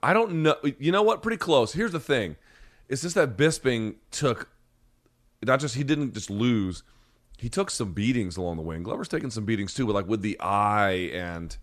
i don't know you know what pretty close here's the thing it's just that bisping took not just he didn't just lose he took some beatings along the way and glover's taken some beatings too but like with the eye and